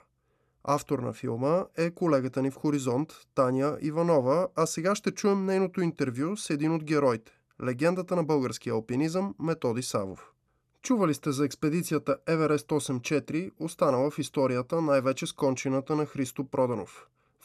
– Автор на филма е колегата ни в Хоризонт Таня Иванова, а сега ще чуем нейното интервю с един от героите, легендата на българския алпинизъм Методи Савов. Чували сте за експедицията Еверест 84, останала в историята най-вече с кончината на Христо Проданов.